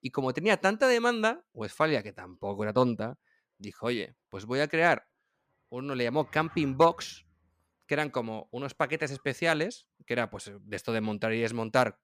Y como tenía tanta demanda, Westfalia, pues que tampoco era tonta, dijo, oye, pues voy a crear, uno le llamó Camping Box, que eran como unos paquetes especiales, que era pues de esto de montar y desmontar